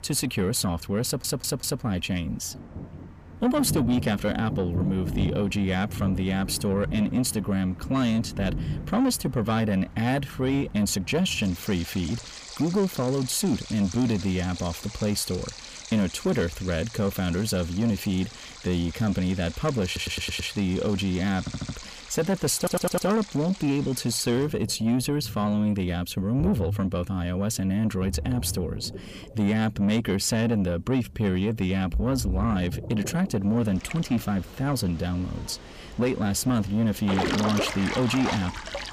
to secure software supply chains almost a week after apple removed the og app from the app store, an instagram client that promised to provide an ad-free and suggestion-free feed, google followed suit and booted the app off the play store. in a twitter thread, co-founders of unifeed, the company that published the og app, said that the startup won't be able to serve its users following the app's removal from both ios and android's app stores. the app maker said in the brief period the app was live, it attracted more than 25,000 downloads late last month unifeed launched the og app